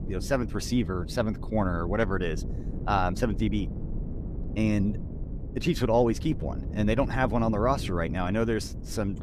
you know seventh receiver seventh corner or whatever it is um, seventh DB and the Chiefs would always keep one and they don't have one on the roster right now I know there's some